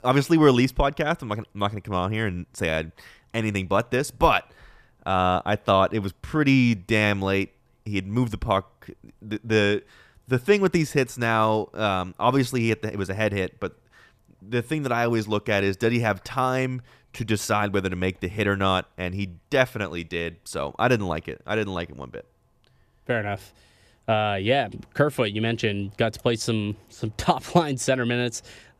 obviously, we're a Leafs podcast. I'm not going to come out here and say I had anything but this. But uh, I thought it was pretty damn late. He had moved the puck. the The, the thing with these hits now, um, obviously, he the, it was a head hit, but the thing that I always look at is did he have time to decide whether to make the hit or not? And he definitely did. So I didn't like it. I didn't like it one bit. Fair enough. Uh, yeah. Kerfoot, you mentioned, got to play some some top line center minutes.